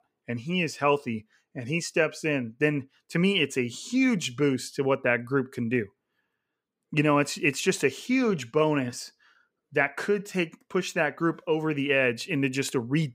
and he is healthy and he steps in, then to me it's a huge boost to what that group can do. You know, it's it's just a huge bonus that could take push that group over the edge into just a